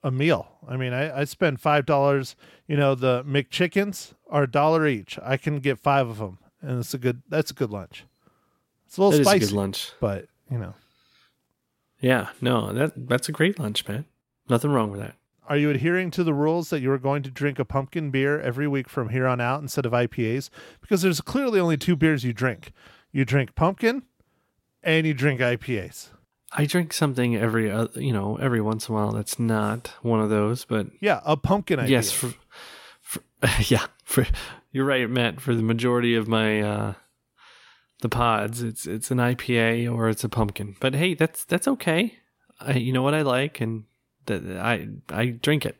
a meal. I mean, I, I spend $5, you know, the McChickens are a dollar each. I can get five of them. And it's a good. That's a good lunch. It's a little that spicy. A good lunch, but you know. Yeah. No. That. That's a great lunch, man. Nothing wrong with that. Are you adhering to the rules that you are going to drink a pumpkin beer every week from here on out instead of IPAs? Because there's clearly only two beers you drink. You drink pumpkin, and you drink IPAs. I drink something every, uh, you know, every once in a while that's not one of those. But yeah, a pumpkin. Idea. Yes. For, for, uh, yeah. For. You're right, Matt. For the majority of my uh, the pods, it's it's an IPA or it's a pumpkin. But hey, that's that's okay. I, you know what I like, and that I I drink it.